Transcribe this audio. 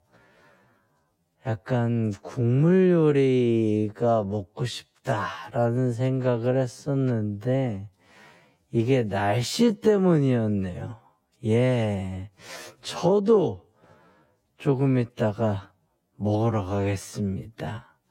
약간 국물요리가 먹고 싶다라는 생각을 했었는데, 이게 날씨 때문이었네요. 예. 저도 조금 있다가 먹으러 가겠습니다.